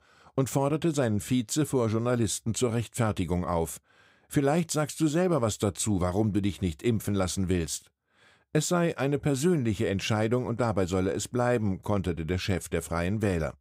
und forderte seinen Vize vor Journalisten zur Rechtfertigung auf. Vielleicht sagst du selber was dazu, warum du dich nicht impfen lassen willst. Es sei eine persönliche Entscheidung und dabei solle es bleiben, konterte der Chef der freien Wähler.